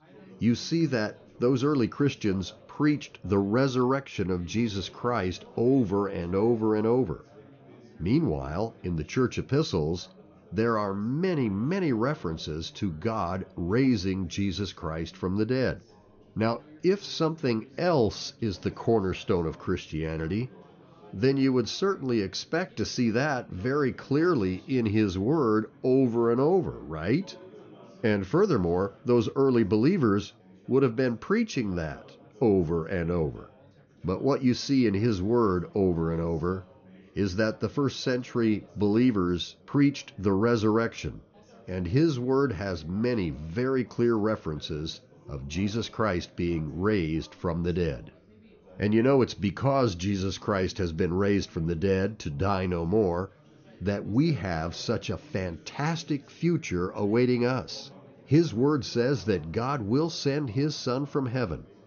you see that those early Christians preached the resurrection of Jesus Christ over and over and over. Meanwhile, in the church epistles, there are many, many references to God raising Jesus Christ from the dead. Now, if something else is the cornerstone of Christianity, then you would certainly expect to see that very clearly in His Word over and over, right? And furthermore, those early believers would have been preaching that over and over. But what you see in His Word over and over is that the first century believers preached the resurrection, and His Word has many very clear references of Jesus Christ being raised from the dead. And you know, it's because Jesus Christ has been raised from the dead to die no more that we have such a fantastic future awaiting us. His word says that God will send His Son from heaven